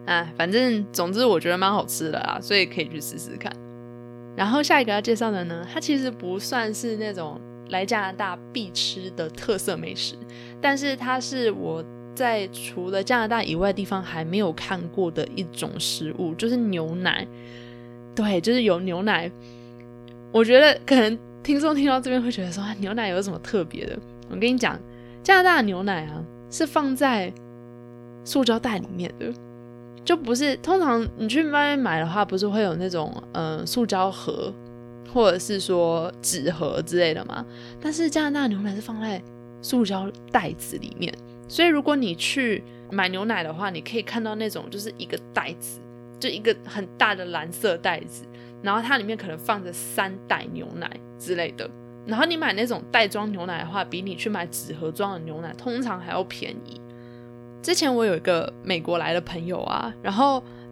哎，反正总之我觉得蛮好吃的啦，所以可以去试试看。然后下一个要介绍的呢，它其实不算是那种来加拿大必吃的特色美食，但是它是我。在除了加拿大以外地方还没有看过的一种食物，就是牛奶。对，就是有牛奶。我觉得可能听众听到这边会觉得说，啊、牛奶有什么特别的？我跟你讲，加拿大牛奶啊，是放在塑胶袋里面的，就不是通常你去外面买的话，不是会有那种嗯、呃、塑胶盒或者是说纸盒之类的吗？但是加拿大牛奶是放在塑胶袋子里面。所以，如果你去买牛奶的话，你可以看到那种就是一个袋子，就一个很大的蓝色袋子，然后它里面可能放着三袋牛奶之类的。然后你买那种袋装牛奶的话，比你去买纸盒装的牛奶通常还要便宜。之前我有一个美国来的朋友啊，然后